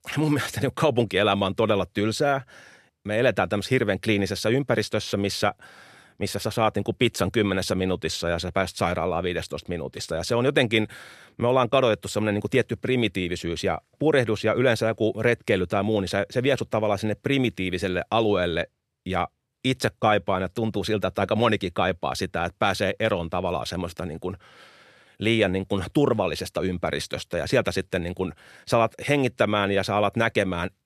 Mun mielestä kaupunkielämä on todella tylsää. Me eletään tämmöisessä hirveän kliinisessä ympäristössä, missä, missä sä saat niin kuin pizzan kymmenessä minuutissa ja sä pääst sairaalaan 15 minuutista. Ja se on jotenkin, me ollaan kadotettu semmoinen niin tietty primitiivisyys ja purehdus ja yleensä joku retkeily tai muu, niin se vie sut tavallaan sinne primitiiviselle alueelle ja itse kaipaan ja tuntuu siltä, että aika monikin kaipaa sitä, että pääsee eroon tavallaan semmoista niin kuin liian niin kuin turvallisesta ympäristöstä. Ja sieltä sitten niin kuin sä alat hengittämään ja sä alat näkemään